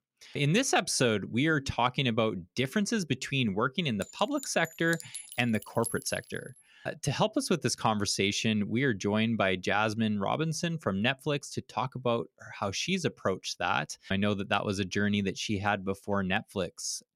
In this episode, we are talking about differences between working in the public sector and the corporate sector. Uh, To help us with this conversation, we are joined by Jasmine Robinson from Netflix to talk about how she's approached that. I know that that was a journey that she had before Netflix.